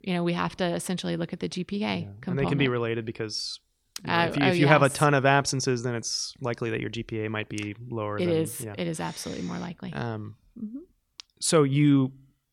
you know we have to essentially look at the GPA. Yeah. Component. And they can be related because you know, uh, if you, oh, if you yes. have a ton of absences, then it's likely that your GPA might be lower. It than, is. Yeah. It is absolutely more likely. Um, mm-hmm. So you